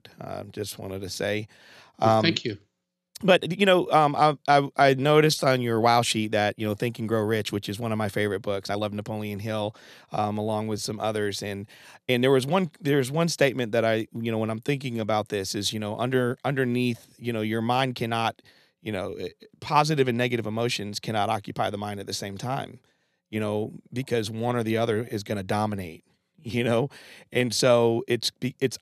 Uh, just wanted to say, um, thank you but you know um, I, I, I noticed on your wow sheet that you know think and grow rich which is one of my favorite books i love napoleon hill um, along with some others and and there was one there's one statement that i you know when i'm thinking about this is you know under underneath you know your mind cannot you know positive and negative emotions cannot occupy the mind at the same time you know because one or the other is going to dominate you know, and so it's it's